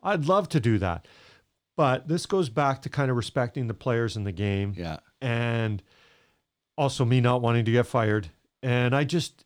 I'd love to do that, but this goes back to kind of respecting the players in the game. Yeah, and. Also, me not wanting to get fired. And I just,